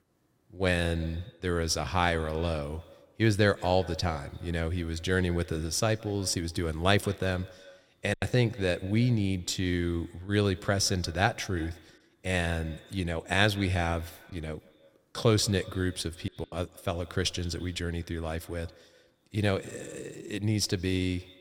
when there was a high or a low. He was there all the time. You know, he was journeying with the disciples, he was doing life with them. And I think that we need to really press into that truth. And, you know, as we have, you know, close knit groups of people, fellow Christians that we journey through life with, you know, it needs to be